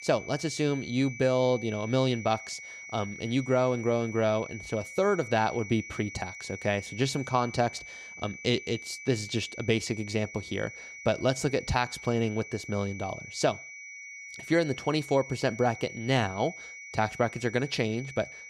So let's assume you build, you know, a million bucks, um, and you grow and grow and grow, and so a third of that would be pre-tax. Okay. So just some context. Um, it, it's this is just a basic example here, but let's look at tax planning with this million dollars. So if you're in the twenty-four percent bracket now, tax brackets are going to change, but